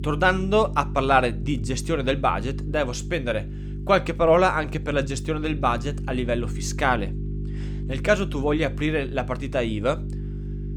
Tornando a parlare di gestione del budget, devo spendere qualche parola anche per la gestione del budget a livello fiscale. Nel caso tu voglia aprire la partita IVA,